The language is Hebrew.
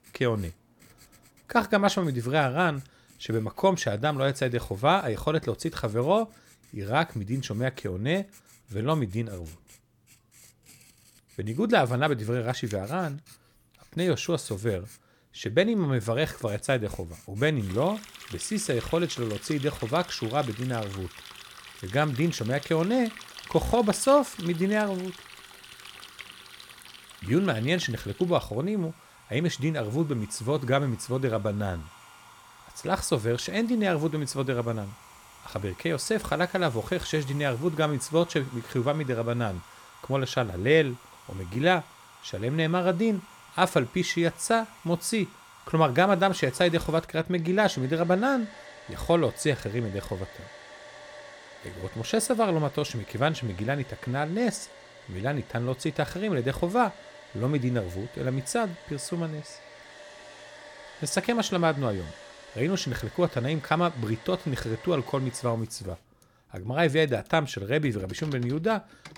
כעונה. כך גם משמע מדברי הר"ן, שבמקום שאדם לא יצא ידי חובה, היכולת להוציא את חברו היא רק מדין שומע כעונה, ולא מדין ערבות. בניגוד להבנה בדברי רש"י והר"ן, הפני יהושע סובר שבין אם המברך כבר יצא ידי חובה ובין אם לא, בסיס היכולת שלו להוציא ידי חובה קשורה בדין הערבות. וגם דין שומע כעונה, כוחו בסוף מדיני ערבות. דיון מעניין שנחלקו באחרונים הוא, האם יש דין ערבות במצוות גם במצוות דה רבנן. הצלח סובר שאין דיני ערבות במצוות דה רבנן, אך הברכי יוסף חלק עליו הוכח שיש דיני ערבות גם במצוות שחיובה מדה רבנן, כמו לשאל הלל, או מגילה, שעליהם נאמר הדין, אף על פי שיצא, מוציא. כלומר, גם אדם שיצא ידי חובת קריאת מגילה, שמדי רבנן, יכול להוציא אחרים ידי חובתם. האגרות משה סבר לעומתו, שמכיוון שמגילה ניתקנה על נס, המילה ניתן להוציא את האחרים על ידי חובה, לא מדין ערבות, אלא מצד פרסום הנס. נסכם מה שלמדנו היום. ראינו שנחלקו התנאים כמה בריתות נחרטו על כל מצווה ומצווה. הגמרא הביאה את דעתם של רבי ורבי שמי בן יהודה,